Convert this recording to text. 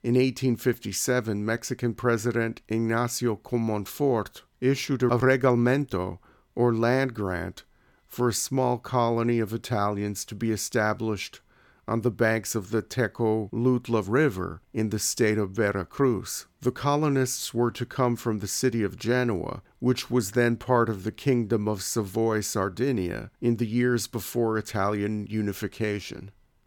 Mexican president Ignacio Comonfort issued a reglamento or land grant for a small colony of Italians to be established on the banks of the Teco Lutla River in the state of Veracruz. The colonists were to come from the city of Genoa, which was then part of the Kingdom of Savoy Sardinia in the years before Italian unification.